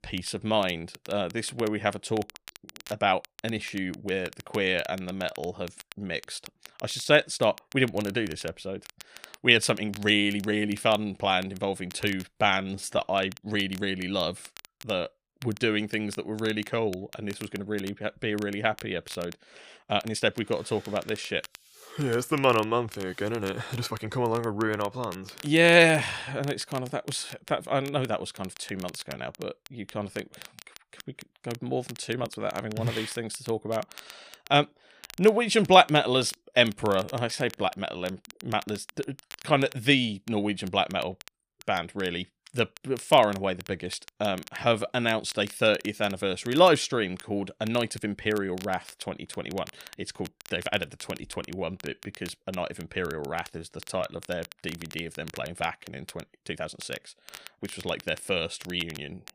Peace of Mind. Uh, this is where we have a talk about an issue where the queer and the metal have mixed. I should say at start, we didn't want to do this episode. We had something really, really fun planned involving two bands that I really, really love that. We're doing things that were really cool, and this was going to really be a really happy episode. Uh, and instead, we've got to talk about this shit. Yeah, it's the man on month thing again, isn't it? They just fucking come along and ruin our plans. Yeah, and it's kind of that was that I know that was kind of two months ago now, but you kind of think, could we go more than two months without having one of these things to talk about? Um, Norwegian black metal as Emperor, I say black metal, kind of the Norwegian black metal band, really the far and away the biggest um have announced a 30th anniversary live stream called a night of imperial wrath 2021 it's called they've added the 2021 bit because a night of imperial wrath is the title of their dvd of them playing vaccin in 20, 2006 which was like their first reunion